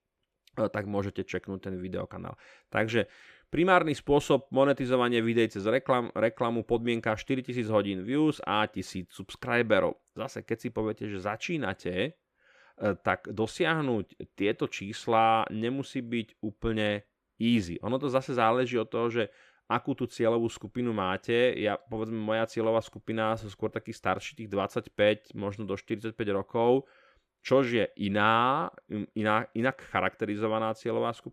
tak môžete čeknúť ten videokanál. Takže primárny spôsob monetizovania videí cez reklam, reklamu podmienka 4000 hodín views a 1000 subscriberov. Zase keď si poviete, že začínate, tak dosiahnuť tieto čísla nemusí byť úplne easy. Ono to zase záleží od toho, že akú tú cieľovú skupinu máte. Ja povedzme, moja cieľová skupina sú skôr takí starší, tých 25, možno do 45 rokov čož je iná, iná, inak charakterizovaná cieľová